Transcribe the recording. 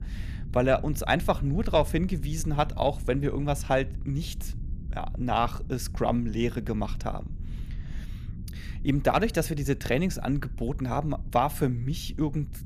weil er uns einfach nur darauf hingewiesen hat, auch wenn wir irgendwas halt nicht ja, nach Scrum-Lehre gemacht haben. Eben dadurch, dass wir diese Trainings angeboten haben, war für mich